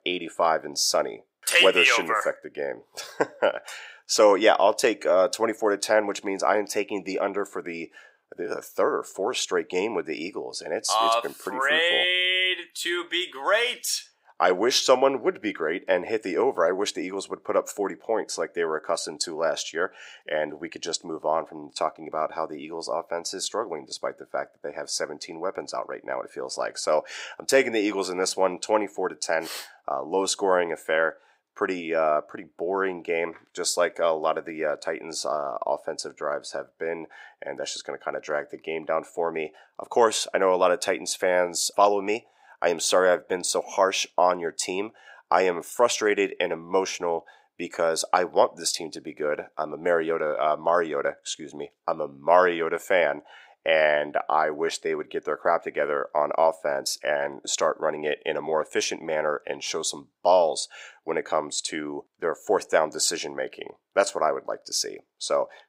85 and sunny. Take weather shouldn't over. affect the game. So yeah, I'll take uh, 24 to 10, which means I am taking the under for the, the third or fourth straight game with the Eagles, and it's it's been pretty fruitful. to be great. I wish someone would be great and hit the over. I wish the Eagles would put up 40 points like they were accustomed to last year, and we could just move on from talking about how the Eagles' offense is struggling, despite the fact that they have 17 weapons out right now. It feels like so. I'm taking the Eagles in this one, 24 to 10, uh, low-scoring affair. Pretty uh, pretty boring game, just like a lot of the uh, Titans' uh, offensive drives have been, and that's just going to kind of drag the game down for me. Of course, I know a lot of Titans fans follow me. I am sorry I've been so harsh on your team. I am frustrated and emotional because I want this team to be good. I'm a Mariota uh, Mariota, excuse me. I'm a Mariota fan. And I wish they would get their crap together on offense and start running it in a more efficient manner and show some balls when it comes to their fourth down decision making. That's what I would like to see. So,